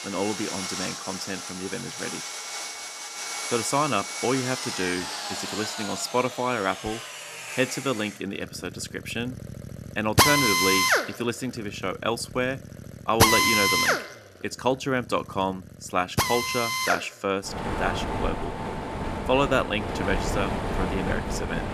when all of the on-demand content from the event is ready. so to sign up, all you have to do is if you're listening on spotify or apple, head to the link in the episode description. and alternatively, if you're listening to the show elsewhere, i will let you know the link. it's cultureamp.com culture dash first dash global. follow that link to register for the america's event.